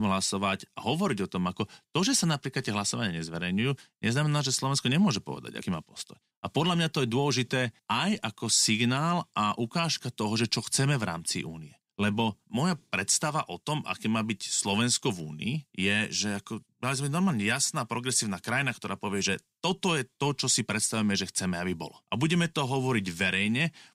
hlasovať a hovoriť o tom, ako to, že sa napríklad tie hlasovania nezverejňujú, neznamená, že Slovensko nemôže povedať, aký má postoj. A podľa mňa to je dôležité aj ako signál a ukážka toho, že čo chceme v rámci únie. Lebo moja predstava o tom, aký má byť Slovensko v Únii, je, že ako, sme normálne jasná, progresívna krajina, ktorá povie, že toto je to, čo si predstavíme, že chceme, aby bolo. A budeme to hovoriť verejne,